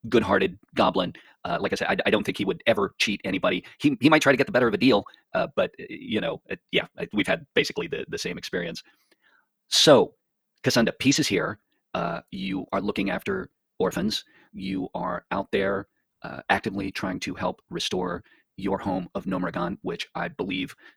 good-hearted goblin. Uh, like I said, I, I don't think he would ever cheat anybody. He he might try to get the better of a deal, uh, but you know, it, yeah, I, we've had basically the, the same experience. So, Cassandra pieces here. Uh, you are looking after orphans. You are out there uh, actively trying to help restore your home of nomaragon which i believe